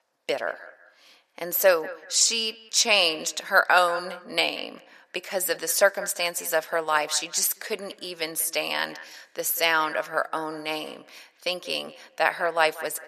bitter. And so she changed her own name. Because of the circumstances of her life, she just couldn't even stand the sound of her own name, thinking that her life was